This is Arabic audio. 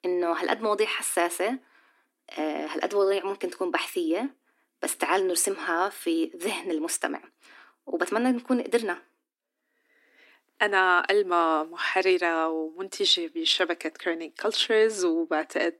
انه هالقد مواضيع حساسه هالقد مواضيع ممكن تكون بحثيه بس تعال نرسمها في ذهن المستمع وبتمنى نكون قدرنا أنا ألما محررة ومنتجة بشبكة كرنيك كولتشرز